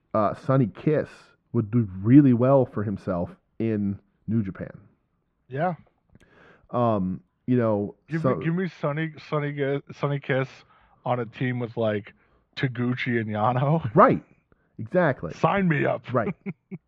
uh, Sonny kiss would do really well for himself in new japan yeah um you know give so, me, me sunny kiss on a team with like teguchi and yano right Exactly. Sign me up. right.